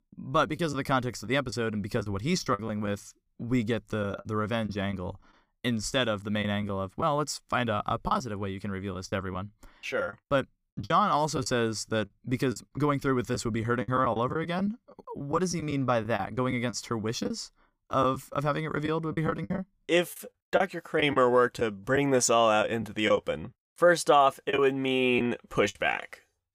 But because of the context of the episode and because of what he's struggling with, we get the the revenge angle instead of the main angle of, well, let's find a, a positive way you can reveal this to everyone. Sure. But John also says that because going through with this would be hurting her all over again, what does he mean by that going against her wishes of of having it revealed would be hurting her? if Dr. Kramer were to bring this all out into the open first off, it would mean pushback